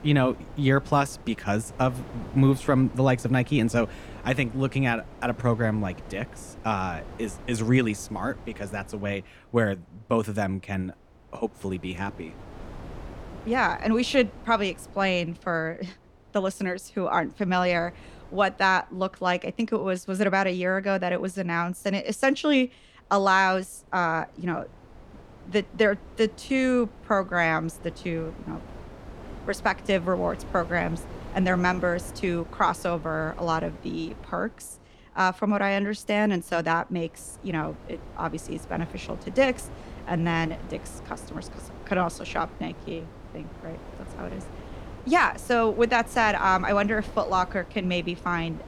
you know year plus because of moves from the likes of Nike. And so I think looking at at a program like Dix uh, is is really smart because that's a way where both of them can hopefully be happy yeah and we should probably explain for the listeners who aren't familiar what that looked like i think it was was it about a year ago that it was announced and it essentially allows uh you know the their, the two programs the two you know respective rewards programs and their members to cross over a lot of the perks uh, from what i understand and so that makes you know it obviously is beneficial to dick's and then dick's customers could also shop nike Think right. That's how it is. Yeah. So with that said, um, I wonder if Footlocker can maybe find,